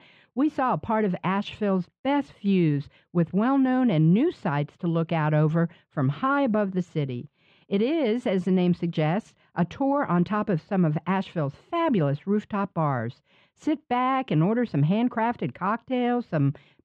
We saw a part of Asheville's best views with well known and new sights to look out over from high above the city. It is, as the name suggests, a tour on top of some of Asheville's fabulous rooftop bars. Sit back and order some handcrafted cocktails some.